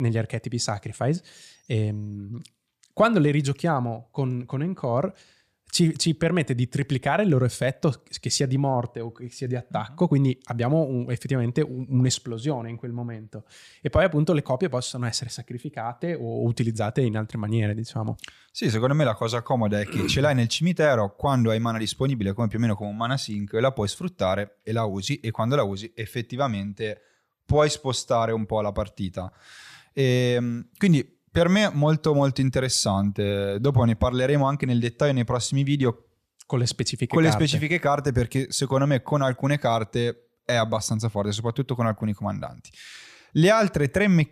negli archetipi sacrifice e, quando le rigiochiamo con, con Encore ci, ci permette di triplicare il loro effetto che sia di morte o che sia di attacco quindi abbiamo un, effettivamente un, un'esplosione in quel momento e poi appunto le copie possono essere sacrificate o utilizzate in altre maniere diciamo sì secondo me la cosa comoda è che ce l'hai nel cimitero quando hai mana disponibile come più o meno come un mana sink e la puoi sfruttare e la usi e quando la usi effettivamente puoi spostare un po' la partita. E quindi per me è molto molto interessante, dopo ne parleremo anche nel dettaglio nei prossimi video con, le specifiche, con carte. le specifiche carte perché secondo me con alcune carte è abbastanza forte, soprattutto con alcuni comandanti. Le altre tre